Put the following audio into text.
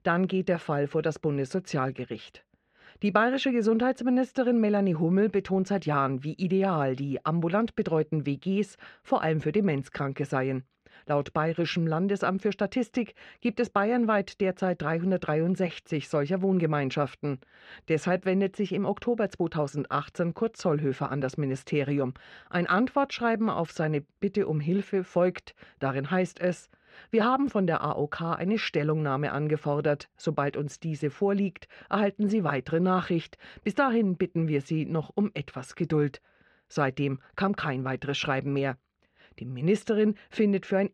dann geht der Fall vor das Bundessozialgericht. Die bayerische Gesundheitsministerin Melanie Hummel betont seit Jahren, wie ideal die ambulant betreuten WGs, vor allem für Demenzkranke, seien. Laut Bayerischem Landesamt für Statistik gibt es bayernweit derzeit 363 solcher Wohngemeinschaften. Deshalb wendet sich im Oktober 2018 Kurt Zollhöfer an das Ministerium. Ein Antwortschreiben auf seine Bitte um Hilfe folgt: Darin heißt es, wir haben von der AOK eine Stellungnahme angefordert. Sobald uns diese vorliegt, erhalten Sie weitere Nachricht. Bis dahin bitten wir Sie noch um etwas Geduld. Seitdem kam kein weiteres Schreiben mehr. Die Ministerin findet für ein